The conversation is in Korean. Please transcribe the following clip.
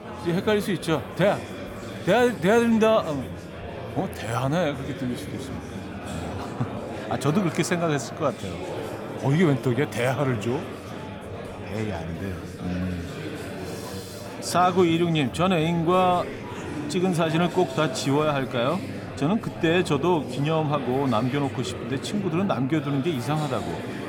헷갈릴 수 있죠. 대야. 대야, 대야됩니다. 어, 대하네. 그렇게 들릴 수도 있습니다. 아, 저도 그렇게 생각했을 것 같아요. 어, 이게 웬 떡이야? 대하를 줘? 대야인데, 음. 4926님, 전 애인과 찍은 사진을 꼭다 지워야 할까요? 저는 그때 저도 기념하고 남겨놓고 싶은데 친구들은 남겨두는 게 이상하다고